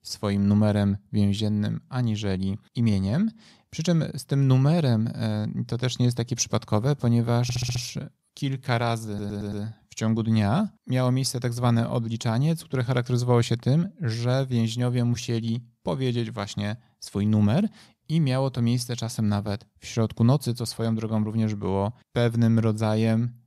swoim numerem więziennym aniżeli imieniem. Przy czym z tym numerem to też nie jest takie przypadkowe, ponieważ Kilka razy w ciągu dnia miało miejsce tak zwane odliczanie, które charakteryzowało się tym, że więźniowie musieli powiedzieć właśnie swój numer, i miało to miejsce czasem nawet w środku nocy, co swoją drogą również było pewnym rodzajem,